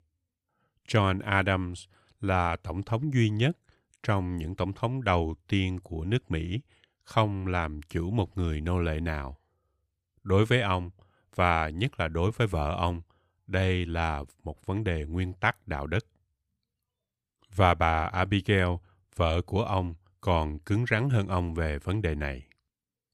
John Adams là tổng thống duy nhất trong những tổng thống đầu tiên của nước Mỹ không làm chủ một người nô lệ nào. Đối với ông và nhất là đối với vợ ông, đây là một vấn đề nguyên tắc đạo đức. Và bà Abigail, vợ của ông, còn cứng rắn hơn ông về vấn đề này.